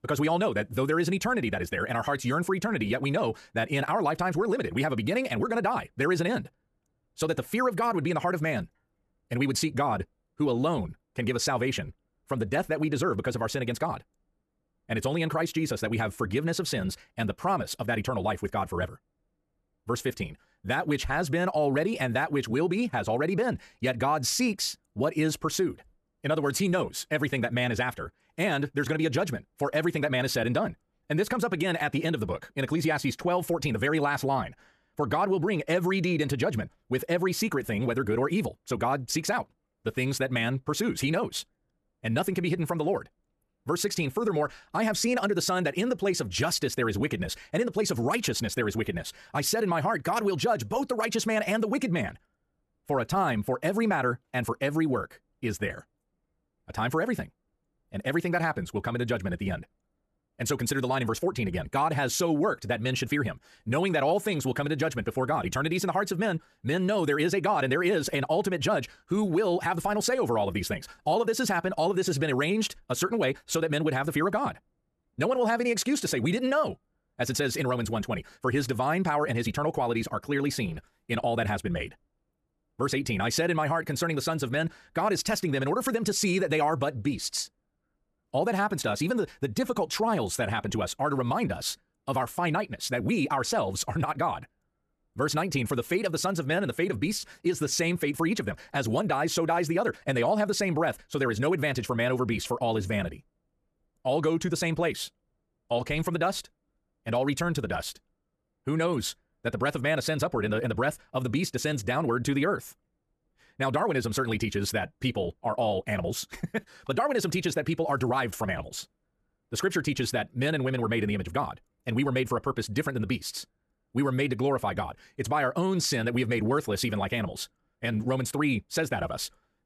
Because we all know that though there is an eternity that is there and our hearts yearn for eternity, yet we know that in our lifetimes we're limited. We have a beginning and we're going to die. There is an end. So that the fear of God would be in the heart of man and we would seek God who alone can give us salvation from the death that we deserve because of our sin against God. And it's only in Christ Jesus that we have forgiveness of sins and the promise of that eternal life with God forever. Verse 15: That which has been already and that which will be has already been. Yet God seeks what is pursued. In other words, He knows everything that man is after, and there's going to be a judgment for everything that man has said and done. And this comes up again at the end of the book in Ecclesiastes 12:14 the very last line for God will bring every deed into judgment with every secret thing whether good or evil so God seeks out the things that man pursues he knows and nothing can be hidden from the Lord Verse 16, furthermore, I have seen under the sun that in the place of justice there is wickedness, and in the place of righteousness there is wickedness. I said in my heart, God will judge both the righteous man and the wicked man. For a time for every matter and for every work is there. A time for everything. And everything that happens will come into judgment at the end. And so consider the line in verse 14 again God has so worked that men should fear him, knowing that all things will come into judgment before God. Eternities in the hearts of men, men know there is a God and there is an ultimate judge who will have the final say over all of these things. All of this has happened, all of this has been arranged a certain way so that men would have the fear of God. No one will have any excuse to say, We didn't know as it says in romans 1.20 for his divine power and his eternal qualities are clearly seen in all that has been made. verse 18 i said in my heart concerning the sons of men god is testing them in order for them to see that they are but beasts all that happens to us even the, the difficult trials that happen to us are to remind us of our finiteness that we ourselves are not god. Verse 19, For the fate of the sons of men and the fate of beasts is the same fate for each of them. As one dies, so dies the other, and they all have the same breath, so there is no advantage for man over beast, for all is vanity. All go to the same place. All came from the dust, and all return to the dust. Who knows that the breath of man ascends upward, and the, and the breath of the beast descends downward to the earth? Now, Darwinism certainly teaches that people are all animals, but Darwinism teaches that people are derived from animals. The scripture teaches that men and women were made in the image of God, and we were made for a purpose different than the beasts. We were made to glorify God. It's by our own sin that we have made worthless, even like animals. And Romans 3 says that of us